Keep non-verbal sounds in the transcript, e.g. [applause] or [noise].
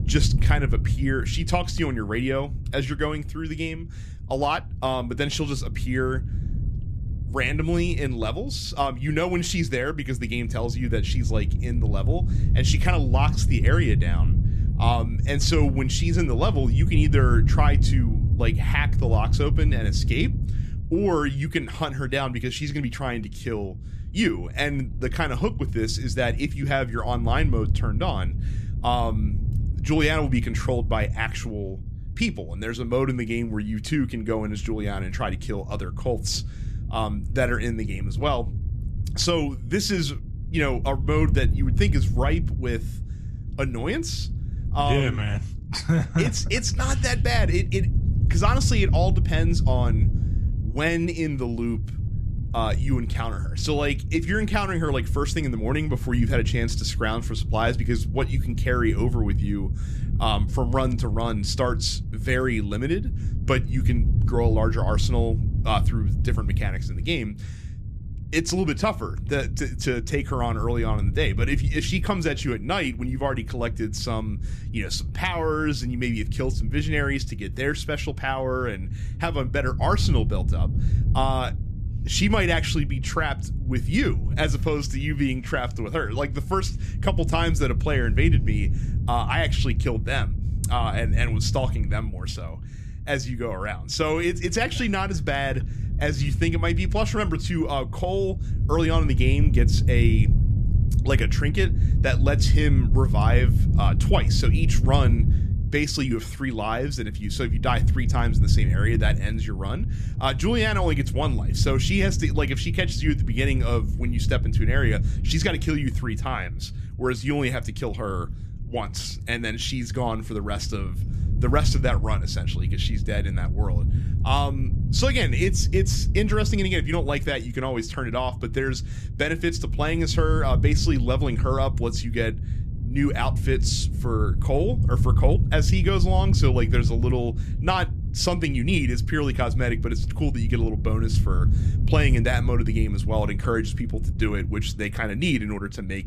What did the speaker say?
just kind of appear, she talks to you on your radio as you're going through the game a lot,, um, but then she'll just appear randomly in levels. Um, you know when she's there because the game tells you that she's like in the level and she kind of locks the area down. Um, and so when she's in the level, you can either try to like hack the locks open and escape or you can hunt her down because she's going to be trying to kill you and the kind of hook with this is that if you have your online mode turned on um, juliana will be controlled by actual people and there's a mode in the game where you too can go in as juliana and try to kill other cults um, that are in the game as well so this is you know a mode that you would think is ripe with annoyance um, yeah man [laughs] it's it's not that bad it it because honestly it all depends on when in the loop uh, you encounter her so like if you're encountering her like first thing in the morning before you've had a chance to scrounge for supplies because what you can carry over with you um, from run to run starts very limited but you can grow a larger arsenal uh, through different mechanics in the game it's a little bit tougher to, to to take her on early on in the day, but if if she comes at you at night when you've already collected some, you know, some powers and you maybe have killed some visionaries to get their special power and have a better arsenal built up, uh she might actually be trapped with you as opposed to you being trapped with her. Like the first couple times that a player invaded me, uh, I actually killed them. Uh, and and was stalking them more so. As you go around, so it's it's actually not as bad as you think it might be. Plus, remember, to uh, Cole early on in the game gets a like a trinket that lets him revive uh, twice. So each run, basically, you have three lives, and if you so if you die three times in the same area, that ends your run. Uh, Juliana only gets one life, so she has to like if she catches you at the beginning of when you step into an area, she's got to kill you three times, whereas you only have to kill her once, and then she's gone for the rest of. The rest of that run, essentially, because she's dead in that world. Um, so again, it's, it's interesting. And again, if you don't like that, you can always turn it off, but there's benefits to playing as her, uh, basically leveling her up once you get new outfits for Cole or for Colt as he goes along. So like there's a little, not, something you need is purely cosmetic but it's cool that you get a little bonus for playing in that mode of the game as well it encourages people to do it which they kind of need in order to